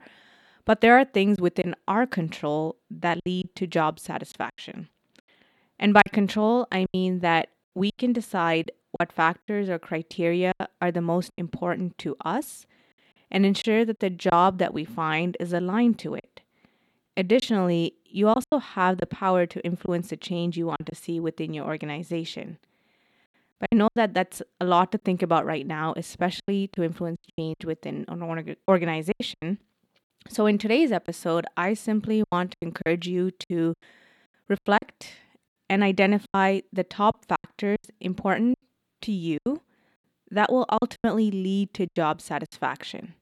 but there are things within our control that lead to job satisfaction. And by control, I mean that we can decide what factors or criteria are the most important to us. And ensure that the job that we find is aligned to it. Additionally, you also have the power to influence the change you want to see within your organization. But I know that that's a lot to think about right now, especially to influence change within an or- organization. So, in today's episode, I simply want to encourage you to reflect and identify the top factors important to you that will ultimately lead to job satisfaction.